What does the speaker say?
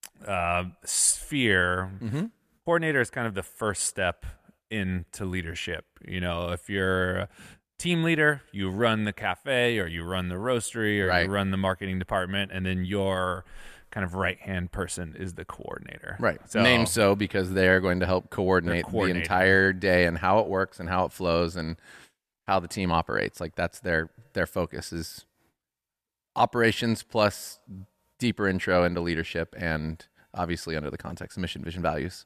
sphere, mm-hmm. coordinator is kind of the first step into leadership. You know, if you're a team leader, you run the cafe or you run the roastery or right. you run the marketing department and then your kind of right hand person is the coordinator. Right. So name so because they're going to help coordinate the entire day and how it works and how it flows and how the team operates, like that's their their focus is operations plus deeper intro into leadership, and obviously under the context of mission, vision, values.